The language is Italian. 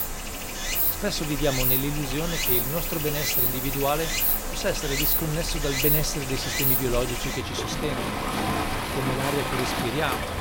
Spesso viviamo nell'illusione che il nostro benessere individuale possa essere disconnesso dal benessere dei sistemi biologici che ci sostengono, come l'aria che respiriamo,